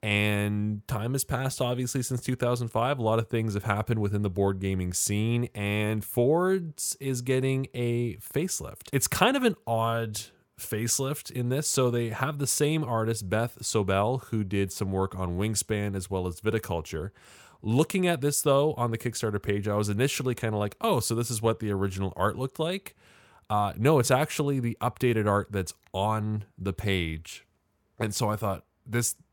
And time has passed, obviously, since 2005. A lot of things have happened within the board gaming scene. And Ford's is getting a facelift. It's kind of an odd facelift in this. So, they have the same artist, Beth Sobel, who did some work on Wingspan as well as Viticulture. Looking at this though on the Kickstarter page, I was initially kind of like, oh, so this is what the original art looked like. Uh, no, it's actually the updated art that's on the page. And so I thought this